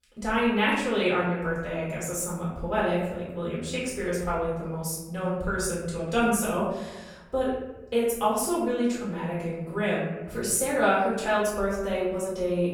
Dying naturally on your birthday, I guess, is somewhat poetic. Like, William Shakespeare is probably the most known person to have done so. But it's also really traumatic and grim for sarah her child's birthday was a day